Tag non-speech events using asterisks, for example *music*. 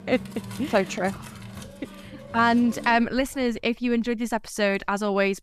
*laughs* so true. *laughs* and um listeners, if you enjoyed this episode, as always,